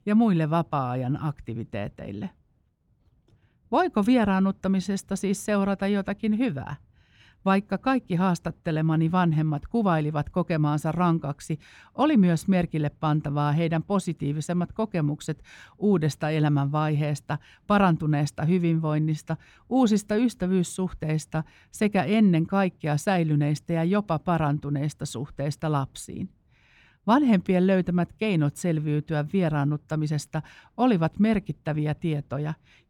ja muille vapaa-ajan aktiviteeteille. Voiko vieraanuttamisesta siis seurata jotakin hyvää? Vaikka kaikki haastattelemani vanhemmat kuvailivat kokemaansa rankaksi, oli myös merkille pantavaa heidän positiivisemmat kokemukset uudesta elämänvaiheesta, parantuneesta hyvinvoinnista, uusista ystävyyssuhteista sekä ennen kaikkea säilyneistä ja jopa parantuneista suhteista lapsiin. Vanhempien löytämät keinot selviytyä vieraannuttamisesta olivat merkittäviä tietoja